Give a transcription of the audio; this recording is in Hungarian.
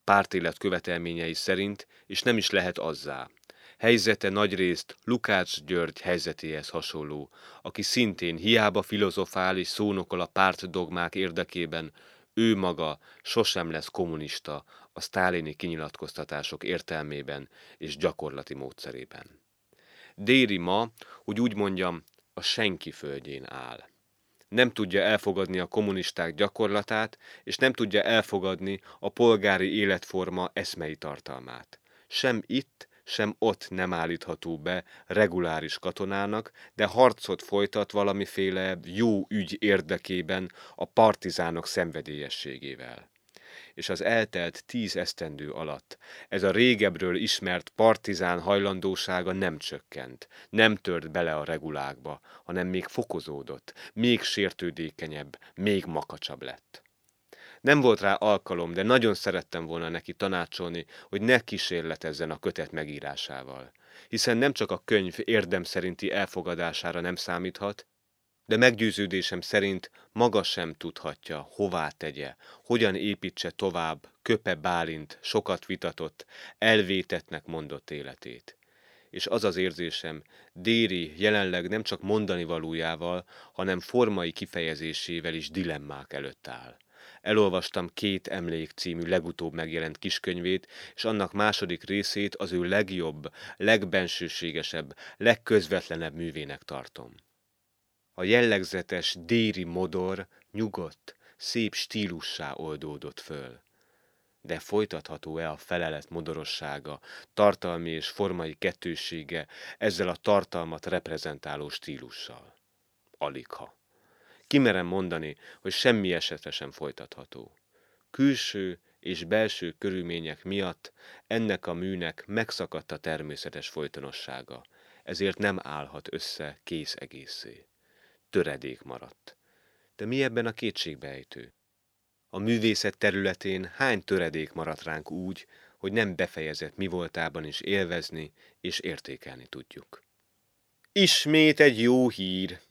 pártélet követelményei szerint, és nem is lehet azzá. Helyzete nagyrészt Lukács György helyzetéhez hasonló, aki szintén hiába filozofális és szónokol a párt dogmák érdekében, ő maga sosem lesz kommunista a sztáléni kinyilatkoztatások értelmében és gyakorlati módszerében. Déri ma, hogy úgy mondjam, a senki földjén áll. Nem tudja elfogadni a kommunisták gyakorlatát, és nem tudja elfogadni a polgári életforma eszmei tartalmát. Sem itt, sem ott nem állítható be, reguláris katonának, de harcot folytat valamiféle jó ügy érdekében a partizánok szenvedélyességével. És az eltelt tíz esztendő alatt ez a régebről ismert partizán hajlandósága nem csökkent, nem tört bele a regulákba, hanem még fokozódott, még sértődékenyebb, még makacsabb lett. Nem volt rá alkalom, de nagyon szerettem volna neki tanácsolni, hogy ne kísérletezzen a kötet megírásával, hiszen nem csak a könyv érdemszerinti elfogadására nem számíthat. De meggyőződésem szerint maga sem tudhatja, hová tegye, hogyan építse tovább, köpe bálint, sokat vitatott, elvétetnek mondott életét. És az az érzésem, Déri jelenleg nem csak mondani valójával, hanem formai kifejezésével is dilemmák előtt áll. Elolvastam két emlék című legutóbb megjelent kiskönyvét, és annak második részét az ő legjobb, legbensőségesebb, legközvetlenebb művének tartom. A jellegzetes déri modor nyugodt, szép stílussá oldódott föl. De folytatható-e a felelet modorossága, tartalmi és formai kettősége ezzel a tartalmat reprezentáló stílussal? Aligha. Kimerem mondani, hogy semmi esetre sem folytatható. Külső és belső körülmények miatt ennek a műnek megszakadt a természetes folytonossága, ezért nem állhat össze kész egészé töredék maradt. De mi ebben a kétségbejtő? A művészet területén hány töredék maradt ránk úgy, hogy nem befejezett mi voltában is élvezni és értékelni tudjuk. Ismét egy jó hír!